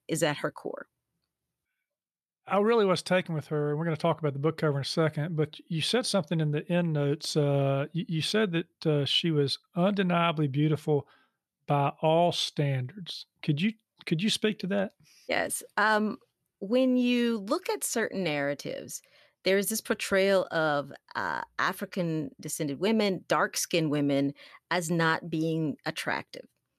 is at her core I really was taken with her. And we're going to talk about the book cover in a second. But you said something in the end notes. Uh, you, you said that uh, she was undeniably beautiful by all standards. Could you could you speak to that? Yes. Um, when you look at certain narratives, there is this portrayal of uh, African descended women, dark skinned women as not being attractive.